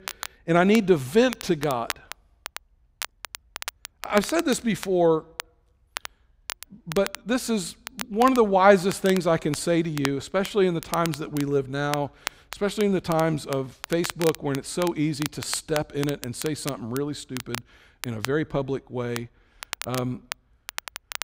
and I need to vent to God. I've said this before, but this is one of the wisest things I can say to you, especially in the times that we live now, especially in the times of Facebook when it's so easy to step in it and say something really stupid in a very public way. Um,